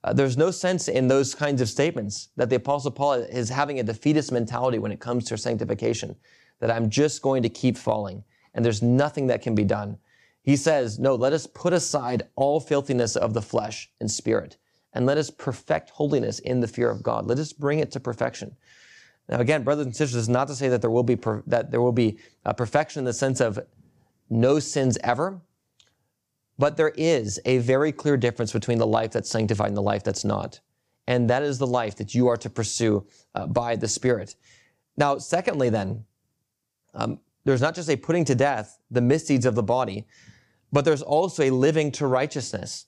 there's no sense in those kinds of statements that the apostle paul is having a defeatist mentality when it comes to sanctification that i'm just going to keep falling and there's nothing that can be done he says no let us put aside all filthiness of the flesh and spirit and let us perfect holiness in the fear of god let us bring it to perfection now again brothers and sisters this is not to say that there will be, per- that there will be a perfection in the sense of no sins ever but there is a very clear difference between the life that's sanctified and the life that's not. And that is the life that you are to pursue uh, by the Spirit. Now, secondly, then, um, there's not just a putting to death the misdeeds of the body, but there's also a living to righteousness.